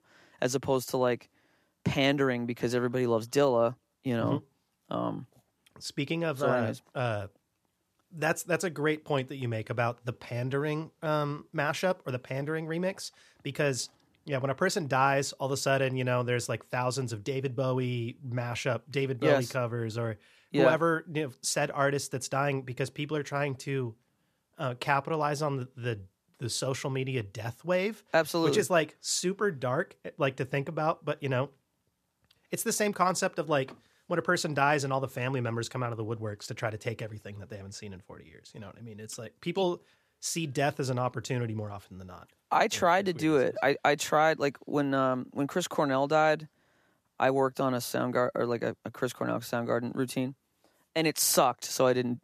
as opposed to like pandering because everybody loves Dilla, you know, mm-hmm. Um, Speaking of, uh, uh, that's that's a great point that you make about the pandering um, mashup or the pandering remix. Because yeah, you know, when a person dies, all of a sudden you know there's like thousands of David Bowie mashup David yes. Bowie covers or yeah. whoever you know, said artist that's dying because people are trying to uh, capitalize on the, the the social media death wave. Absolutely, which is like super dark, like to think about. But you know, it's the same concept of like. When a person dies and all the family members come out of the woodworks to try to take everything that they haven't seen in forty years, you know what I mean? It's like people see death as an opportunity more often than not. I tried like, to like do it. I, I tried like when um when Chris Cornell died, I worked on a sound guard or like a, a Chris Cornell sound garden routine. And it sucked, so I didn't